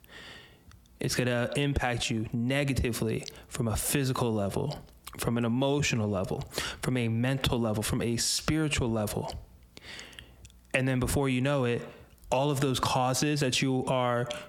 It's gonna impact you negatively from a physical level, from an emotional level, from a mental level, from a spiritual level. And then, before you know it, all of those causes that you are